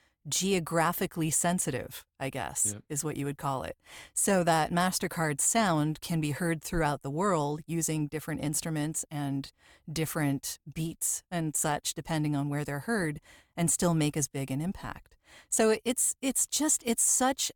geographically sensitive I guess yep. is what you would call it so that mastercard sound can be heard throughout the world using different instruments and different beats and such depending on where they're heard and still make as big an impact so it's it's just it's such